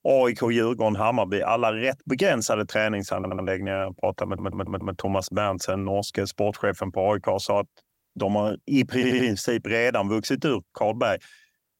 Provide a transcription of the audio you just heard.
AIK, Djurgården, Hammarby, alla rätt begränsade träningsanläggningar. Jag pratade med Thomas Berntsen, norske sportchefen på AIK, och sa att de har i princip redan vuxit ur Karlberg.